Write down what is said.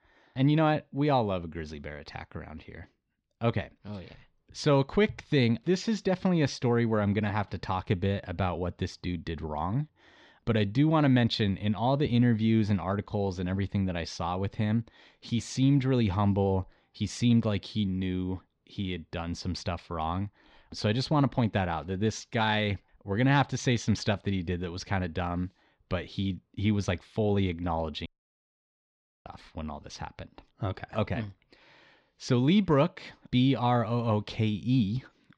And you know what? We all love a grizzly bear attack around here. Okay. Oh yeah. So a quick thing. This is definitely a story where I'm gonna have to talk a bit about what this dude did wrong. But I do want to mention in all the interviews and articles and everything that I saw with him, he seemed really humble. He seemed like he knew he had done some stuff wrong. So I just want to point that out that this guy, we're gonna to have to say some stuff that he did that was kind of dumb, but he he was like fully acknowledging stuff when all this happened. Okay. Okay. So Lee Brook, B-R-O-O-K-E,